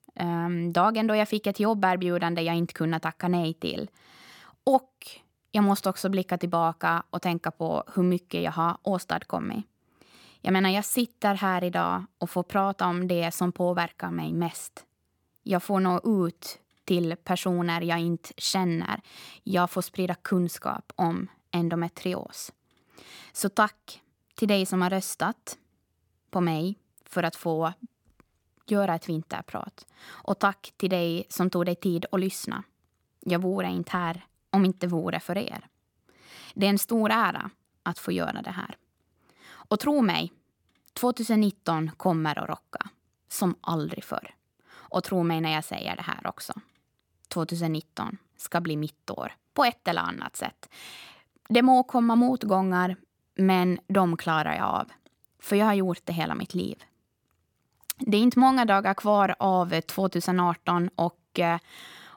Ehm, dagen då jag fick ett jobberbjudande jag inte kunde tacka nej till. Och jag måste också blicka tillbaka och tänka på hur mycket jag har åstadkommit. Jag menar, jag sitter här idag och får prata om det som påverkar mig mest. Jag får nå ut till personer jag inte känner. Jag får sprida kunskap om endometrios. Så tack till dig som har röstat på mig för att få göra ett vinterprat. Och tack till dig som tog dig tid att lyssna. Jag vore inte här om inte vore för er. Det är en stor ära att få göra det här. Och tro mig, 2019 kommer att rocka som aldrig förr. Och tro mig när jag säger det här också. 2019 ska bli mitt år på ett eller annat sätt. Det må komma motgångar, men de klarar jag av. För jag har gjort det hela mitt liv. Det är inte många dagar kvar av 2018 och